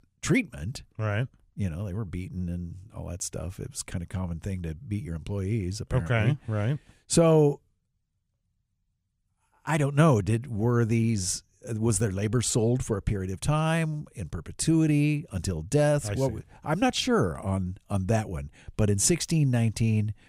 treatment, right. You know they were beaten and all that stuff. It was kind of common thing to beat your employees. Apparently, okay, right? So I don't know. Did were these? Was their labor sold for a period of time in perpetuity until death? I what, see. I'm not sure on on that one. But in